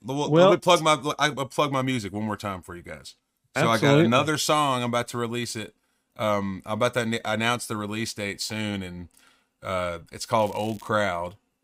well, well, let me plug my, I plug my music one more time for you guys. So absolutely. I got another song. I'm about to release it. um I'm about to announce the release date soon, and uh it's called "Old Crowd,"